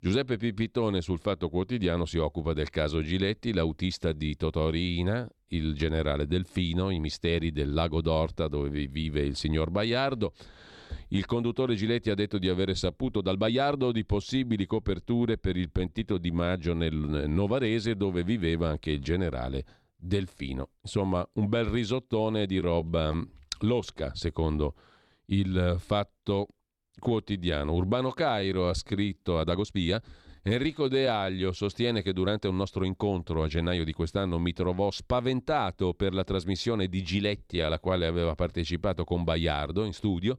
Giuseppe Pipitone sul Fatto Quotidiano si occupa del caso Giletti, l'autista di Totorina, il generale Delfino, i misteri del Lago d'Orta dove vive il signor Baiardo. Il conduttore Giletti ha detto di avere saputo dal Baiardo di possibili coperture per il pentito di maggio nel Novarese dove viveva anche il generale Delfino. Insomma, un bel risottone di roba Losca, secondo il fatto quotidiano. Urbano Cairo ha scritto ad Agospia. Enrico Deaglio sostiene che durante un nostro incontro a gennaio di quest'anno mi trovò spaventato per la trasmissione di Giletti alla quale aveva partecipato con Baiardo in studio.